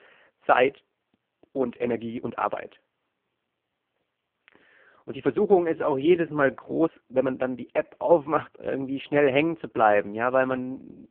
Zeit und Energie und Arbeit. Und die Versuchung ist auch jedes Mal groß, wenn man dann die App aufmacht, irgendwie schnell hängen zu bleiben, ja, weil man